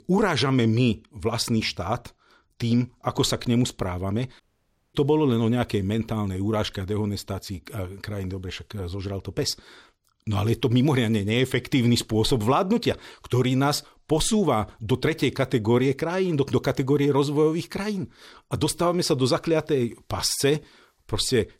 urážame my vlastný štát tým, ako sa k nemu správame, to bolo len o nejakej mentálnej urážke a dehonestácii krajín, dobre, zožral to pes. No ale je to mimoriadne neefektívny spôsob vládnutia, ktorý nás posúva do tretej kategórie krajín, do, do kategórie rozvojových krajín. A dostávame sa do zakliatej pasce. Proste